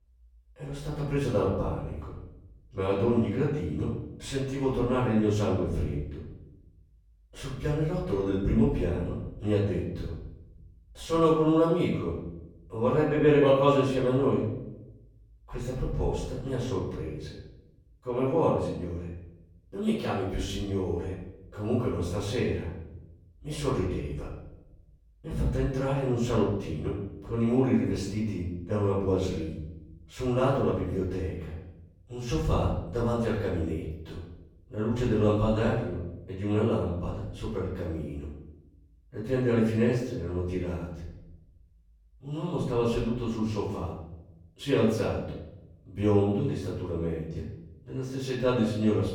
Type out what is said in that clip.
ero stata presa dal panico. Ma ad ogni gradino sentivo tornare il mio sangue freddo. Sul pianerottolo del primo piano mi ha detto Sono con un amico. Vorrebbe bere qualcosa insieme a noi? Questa proposta mi ha sorpresa. Come vuole, signore, non mi chiami più signore, comunque non stasera. Mi sorrideva. Mi ha fatto entrare in un salottino con i muri rivestiti da una boiserie, su un lato la biblioteca. Un soffà davanti al caminetto, la luce del lampadario e di una lampada sopra il camino. Le tende alle finestre erano tirate. Un uomo stava seduto sul sofà, si è alzato, biondo, di statura media, della stessa età del signor